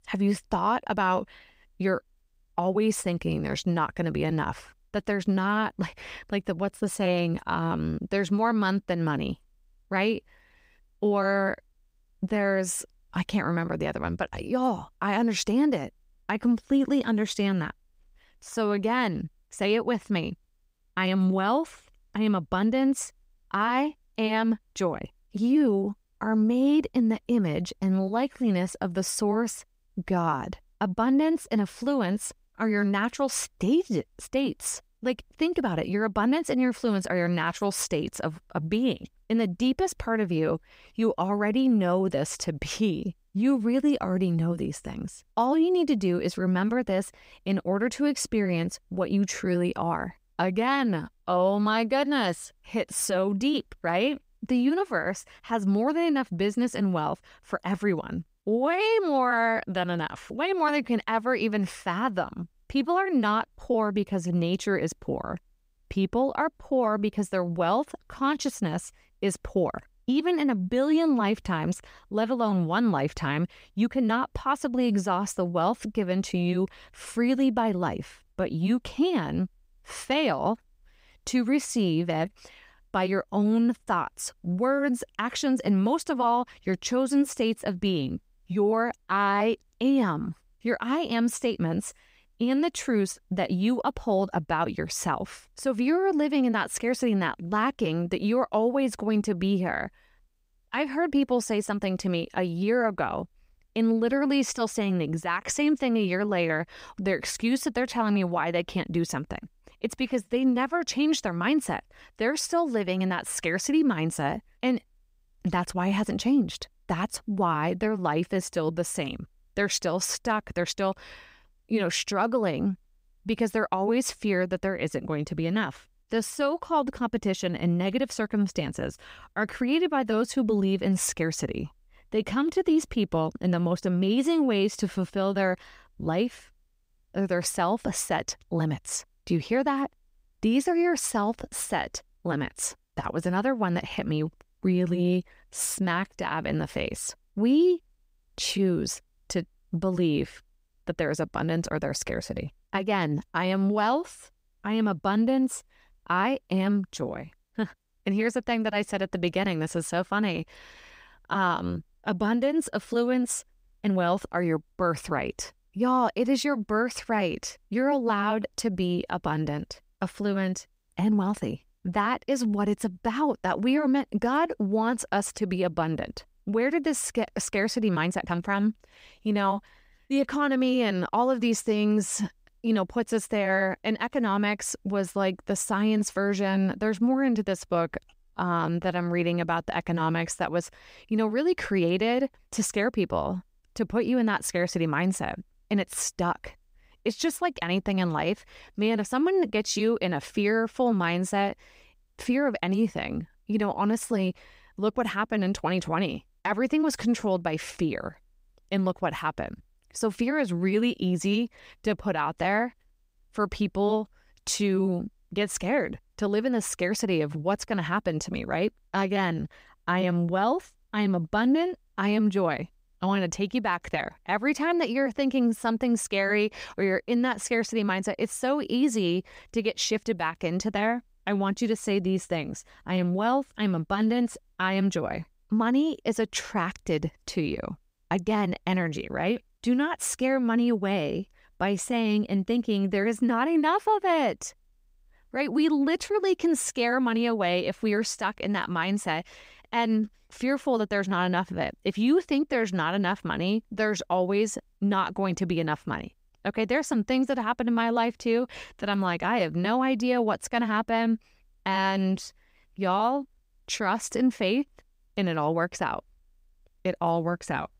Have you thought about you're always thinking there's not going to be enough? that there's not like like the what's the saying um, there's more month than money right or there's i can't remember the other one but I, y'all i understand it i completely understand that so again say it with me i am wealth i am abundance i am joy you are made in the image and likeness of the source god abundance and affluence are your natural state, states like think about it your abundance and your affluence are your natural states of a being in the deepest part of you you already know this to be you really already know these things all you need to do is remember this in order to experience what you truly are again oh my goodness hit so deep right the universe has more than enough business and wealth for everyone way more than enough way more than you can ever even fathom People are not poor because nature is poor. People are poor because their wealth consciousness is poor. Even in a billion lifetimes, let alone one lifetime, you cannot possibly exhaust the wealth given to you freely by life, but you can fail to receive it by your own thoughts, words, actions, and most of all, your chosen states of being, your I am. Your I am statements. And the truths that you uphold about yourself. So, if you're living in that scarcity and that lacking, that you're always going to be here. I've heard people say something to me a year ago and literally still saying the exact same thing a year later, their excuse that they're telling me why they can't do something. It's because they never changed their mindset. They're still living in that scarcity mindset. And that's why it hasn't changed. That's why their life is still the same. They're still stuck. They're still. You know, struggling because they're always feared that there isn't going to be enough. The so called competition and negative circumstances are created by those who believe in scarcity. They come to these people in the most amazing ways to fulfill their life or their self set limits. Do you hear that? These are your self set limits. That was another one that hit me really smack dab in the face. We choose to believe. That there is abundance or there's scarcity. Again, I am wealth, I am abundance, I am joy. and here's the thing that I said at the beginning: this is so funny. Um, abundance, affluence, and wealth are your birthright. Y'all, it is your birthright. You're allowed to be abundant, affluent, and wealthy. That is what it's about. That we are meant, God wants us to be abundant. Where did this sca- scarcity mindset come from? You know, the economy and all of these things you know puts us there and economics was like the science version there's more into this book um, that i'm reading about the economics that was you know really created to scare people to put you in that scarcity mindset and it's stuck it's just like anything in life man if someone gets you in a fearful mindset fear of anything you know honestly look what happened in 2020 everything was controlled by fear and look what happened so, fear is really easy to put out there for people to get scared, to live in the scarcity of what's going to happen to me, right? Again, I am wealth. I am abundant. I am joy. I want to take you back there. Every time that you're thinking something scary or you're in that scarcity mindset, it's so easy to get shifted back into there. I want you to say these things I am wealth. I am abundance. I am joy. Money is attracted to you. Again, energy, right? Do not scare money away by saying and thinking there is not enough of it. Right? We literally can scare money away if we are stuck in that mindset and fearful that there's not enough of it. If you think there's not enough money, there's always not going to be enough money. Okay. There are some things that happen in my life too that I'm like, I have no idea what's gonna happen. And y'all trust and faith and it all works out. It all works out